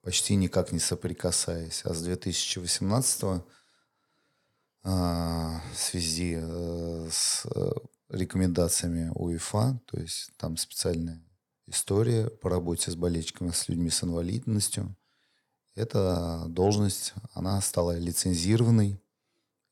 почти никак не соприкасаясь. А с 2018 в связи с рекомендациями УЕФА то есть там специальные... История по работе с болельщиками с людьми с инвалидностью, эта должность, она стала лицензированной